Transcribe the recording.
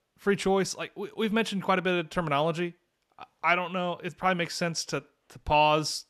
free choice. Like, we've mentioned quite a bit of terminology. I don't know. It probably makes sense to, to pause